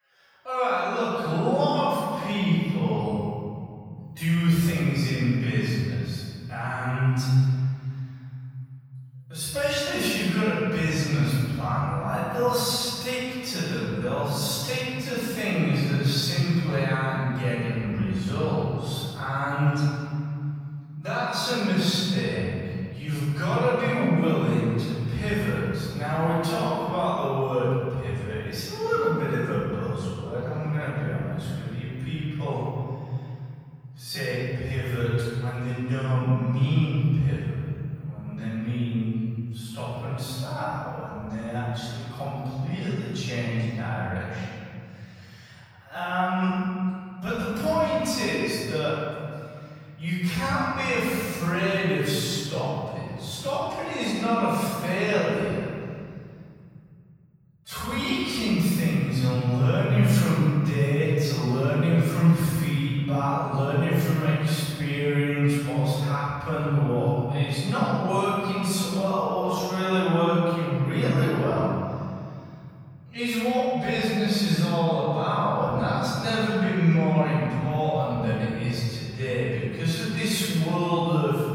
Alright, look, a lot of people do things in business and especially if you've got a business plan, like right? they'll stick to them. They'll stick to things that simply aren't getting results. And that's a mistake. You've got to be willing to pivot. Now, we talk about the word pivot. It's a little bit of a buzzword. I'm going to be honest with you. People say pivot when they don't mean pivot, when they mean stop and start, when they actually completely change direction. Um, but the point is that you can't be afraid of stopping. Stopping is not a failure. Tweaking things and learning from data, learning from feedback, learning from experience, what's happened, what is not working so well, what's really working really well. Is what business is all about. And that's never been more important than it is today. Because of this world of